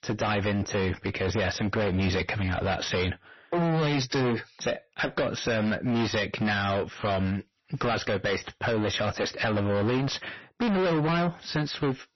to dive into because, yeah, some great music coming out of that scene. Always do. So I've got some music now from Glasgow based Polish artist Ella Orleans. Been a little while since we've